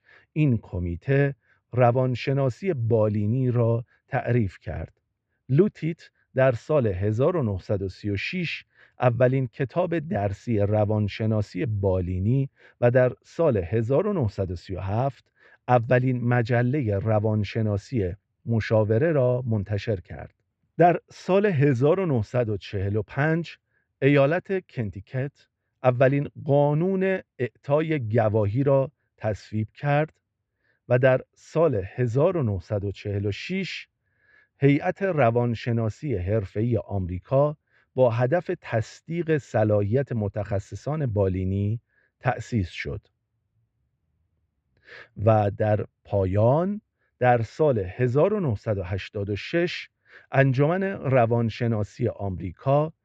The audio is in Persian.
این کمیته روانشناسی بالینی را تعریف کرد لوتیت در سال 1936 اولین کتاب درسی روانشناسی بالینی و در سال 1937 اولین مجله روانشناسی مشاوره را منتشر کرد در سال 1945 ایالت کنتیکت اولین قانون اعطای گواهی را تصویب کرد و در سال 1946 هیئت روانشناسی حرفه‌ای آمریکا با هدف تصدیق صلاحیت متخصصان بالینی تأسیس شد و در پایان در سال 1986 انجمن روانشناسی آمریکا